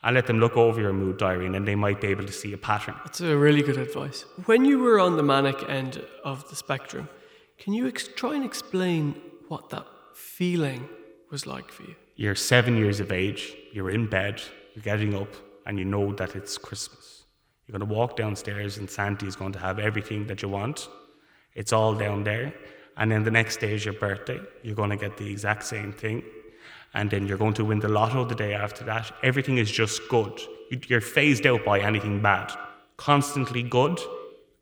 and let them look over your mood diary, and then they might be able to see a pattern. That's a really good advice. When you were on the manic end of the spectrum, can you ex- try and explain what that feeling was like for you? You're 7 years of age. You're in bed. You're getting up and you know that it's Christmas. You're going to walk downstairs and Santi is going to have everything that you want. It's all down there. And then the next day is your birthday. You're going to get the exact same thing. And then you're going to win the lotto the day after that. Everything is just good. You're phased out by anything bad. Constantly good,